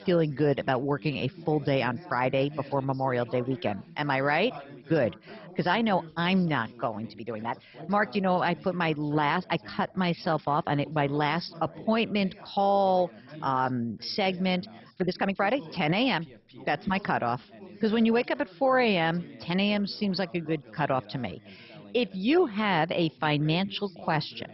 feeling good about working a full day on Friday before Memorial Day weekend. Am I right? Good, because I know I'm not going to be doing that. Mark, you know I put my last—I cut myself off on it, my last appointment call um, segment for this coming Friday, 10 a.m. That's my cutoff. Because when you wake up at 4 a.m., 10 a.m. seems like a good cutoff to me. If you have a financial question,